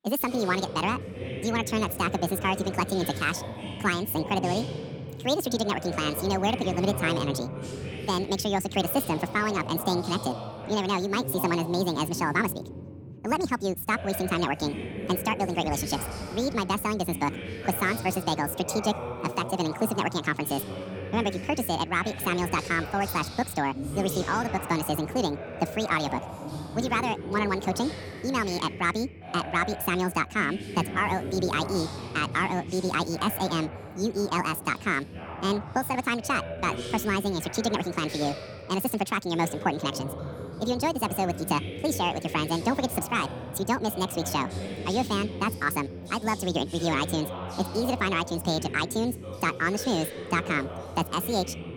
Is this something you want to get better at? Do you want to turn that stack of business cards you've been collecting into cash, clients, and credibility? Create a strategic networking plan so you know where to put your limited time and energy. Then make sure you also create a system for following up and staying connected. You never know, you might see someone as amazing as Michelle Obama speak. Let me help you stop wasting time networking and start building great relationships. Read my best selling business book, Croissants versus Bagels Strategic, Effective, and Inclusive Networking at Conferences. Remember, if you purchase it at robbiesamuels.com forward slash bookstore, you'll receive all the books bonuses, including the free audiobook. Would you rather one on one coaching? Email me at robbie at robbiesamuels.com. That's R-O-B-B-I-E at dot com, And we'll set up a time to chat about personalizing a strategic networking plan for you and a system for tracking your most important connections. If you enjoyed this episode with Gita, please share it with your friends and don't forget to subscribe so you don't miss next week's show. Are you a fan? That's awesome. I'd love to read your review on iTunes. It's easy to find our iTunes page at itunes.onthesmooze.com. That's S C H